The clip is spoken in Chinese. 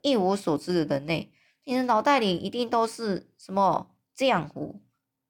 一无所知的人类，你的脑袋里一定都是什么江湖？